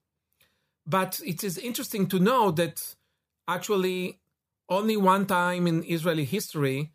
but it is interesting to know that actually only one time in israeli history, in